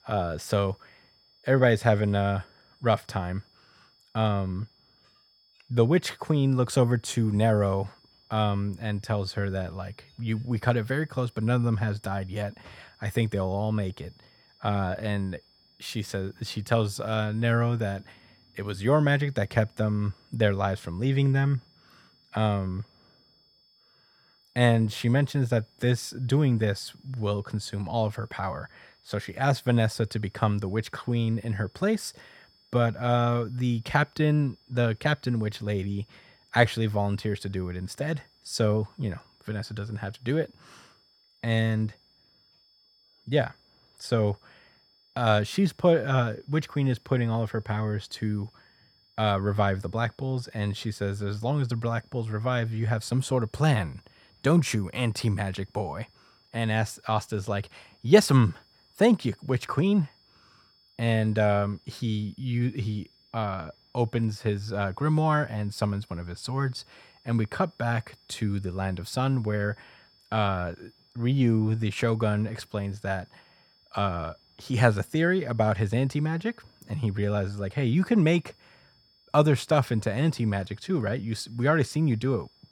so everybody's having a rough time. Um, the witch queen looks over to Nero um, and tells her that, like, you, we cut it very close, but none of them has died yet. I think they'll all make it. Uh, and she says, she tells uh, Nero that it was your magic that kept them, their lives from leaving them. Um, and she mentions that this doing this will consume all of her power so she asks vanessa to become the witch queen in her place but uh, the captain the captain witch lady actually volunteers to do it instead so you know vanessa doesn't have to do it and yeah so uh, she's put uh, witch queen is putting all of her powers to uh, revive the black bulls and she says as long as the black bulls revive you have some sort of plan don't you, anti-magic boy? and asta's like, yes, mm, thank you, witch queen. and, um, he, you, he, uh, opens his, uh, grimoire and summons one of his swords. and we cut back to the land of sun where uh, ryu, the shogun, explains that, uh, he has a theory about his anti-magic. and he realizes like, hey, you can make other stuff into anti-magic too, right? You, we already seen you do it